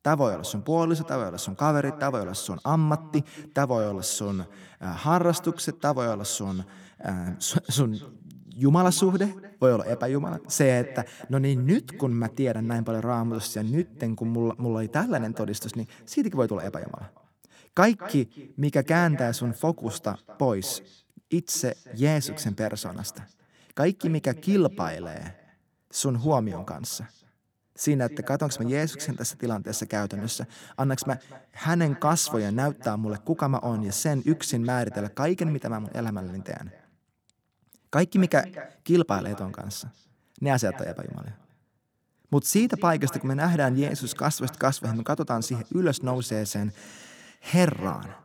Tämä voi olla sun puoliso, tämä voi olla sun kaveri, tämä voi olla sun ammatti, tämä voi olla sun äh, harrastukset, tämä voi olla sun, äh, sun jumalasuhde, voi olla epäjumala. Se, että no niin nyt kun mä tiedän näin paljon raamutusta, ja nyt kun mulla, mulla oli tällainen todistus, niin siitäkin voi tulla epäjumala. Kaikki, mikä kääntää sun fokusta pois – itse Jeesuksen persoonasta. Kaikki, mikä kilpailee sun huomion kanssa. Siinä, että katoanko mä Jeesuksen tässä tilanteessa käytännössä, annaks mä hänen kasvoja näyttää mulle, kuka mä oon ja sen yksin määritellä kaiken, mitä mä mun elämälleni niin teen. Kaikki, mikä kilpailee ton kanssa, ne asiat on epäjumalia. Mutta siitä paikasta, kun me nähdään Jeesus kasvoista kasvoihin, me katsotaan siihen ylös nouseeseen Herraan,